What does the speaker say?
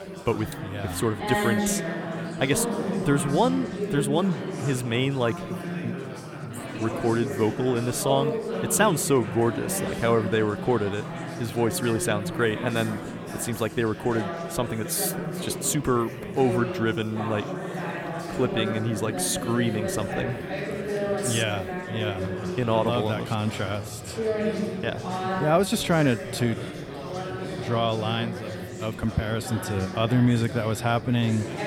but with, yeah. with sort of different i guess there's one there's one his main like v- V- recorded vocal in this song, it sounds so gorgeous. Like, however they recorded it, his voice really sounds great. And then it seems like they recorded something that's just super overdriven, like clipping, and he's like screaming something. It's yeah, yeah. Inaudible. I love that almost. contrast. Yeah, yeah. I was just trying to to. Draw lines of of comparison to other music that was happening